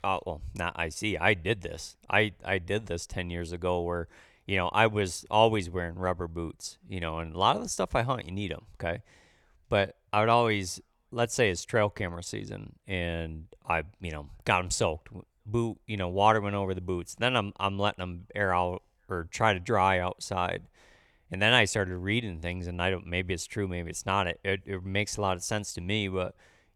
Uh, well, not I see. I did this. I I did this ten years ago, where you know I was always wearing rubber boots, you know. And a lot of the stuff I hunt, you need them, okay. But I would always let's say it's trail camera season, and I you know got them soaked. Boot, you know, water went over the boots. Then I'm I'm letting them air out or try to dry outside, and then I started reading things, and I don't. Maybe it's true, maybe it's not. It, it it makes a lot of sense to me, but